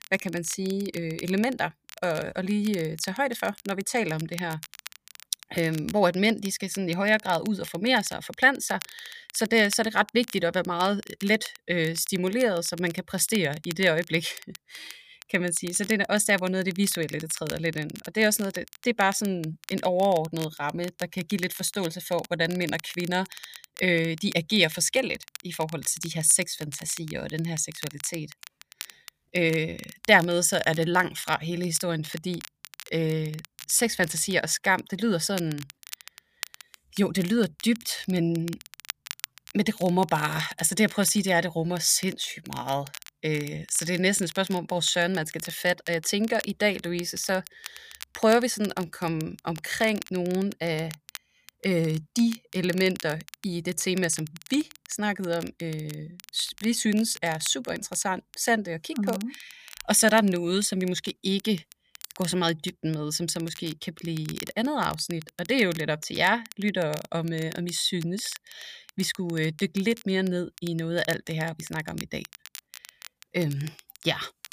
hvad kan man sige, øh, elementer og lige øh, tage højde for, når vi taler om det her, øh, hvor at mænd de skal sådan i højere grad ud og formere sig og forplante sig. Så det så er det ret vigtigt at være meget let øh, stimuleret, så man kan præstere i det øjeblik. kan man sige. Så det er også der, hvor noget af det visuelle det træder lidt ind. Og det er også noget det, det. er bare sådan en overordnet ramme, der kan give lidt forståelse for, hvordan mænd og kvinder øh, de agerer forskelligt i forhold til de her sexfantasier og den her seksualitet. Øh, dermed så er det langt fra hele historien, fordi øh, sexfantasier og skam, det lyder sådan... Jo, det lyder dybt, men... men det rummer bare. Altså det, jeg prøver at sige, det er, det rummer sindssygt meget. Så det er næsten et spørgsmål om, hvor søren man skal tage fat. Og jeg tænker i dag, Louise, så prøver vi sådan at komme omkring nogle af øh, de elementer i det tema, som vi snakkede om, øh, vi synes er super interessante at kigge mm-hmm. på. Og så er der noget, som vi måske ikke går så meget i dybden med, som så måske kan blive et andet afsnit. Og det er jo lidt op til jer, lytter om, øh, om I synes, vi skulle øh, dykke lidt mere ned i noget af alt det her, vi snakker om i dag. Øhm, ja,